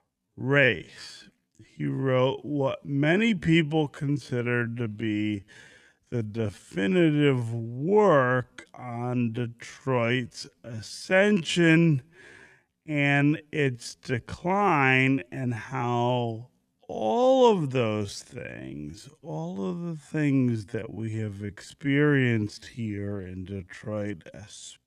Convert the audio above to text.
race. He wrote what many people consider to be the definitive work on Detroit's ascension and its decline and how all of those things, all of the things that we have experienced here in Detroit